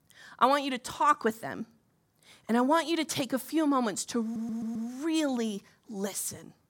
I want you to talk with them, and I want you to take a few moments to really listen.